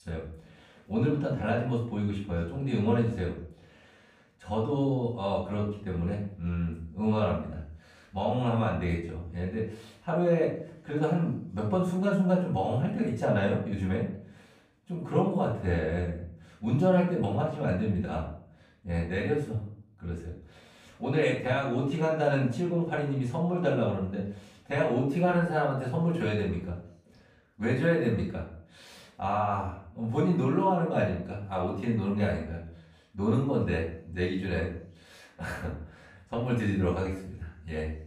오늘부터는 달라진 모습 보이고 싶어요 쫑디 응원해주세요 저도 어 그렇기 때문에 음, 응원합니다 멍 하면 안 되겠죠. 예, 근데 하루에, 그래도 한몇번 순간순간 좀멍할 때가 있지 않아요? 요즘에? 좀 그런 것 같아. 운전할 때멍 하시면 안 됩니다. 예, 내려서 그러세요. 오늘 애 대학 OT 간다는 7082님이 선물 달라고 그러는데, 대학 OT 가는 사람한테 선물 줘야 됩니까? 왜 줘야 됩니까? 아, 본인 놀러 가는 거 아닙니까? 아, OT는 노는 게 아닌가요? 노는 건데, 내 기준엔. 선물 드리도록 하겠습니다. 예.